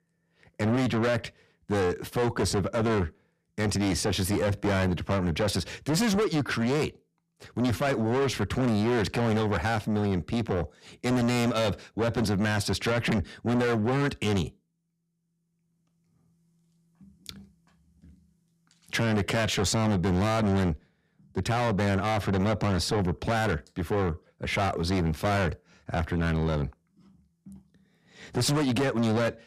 and redirect the focus of other. Entities such as the FBI and the Department of Justice. This is what you create when you fight wars for 20 years, killing over half a million people in the name of weapons of mass destruction when there weren't any. Trying to catch Osama bin Laden when the Taliban offered him up on a silver platter before a shot was even fired after 9 11. This is what you get when you let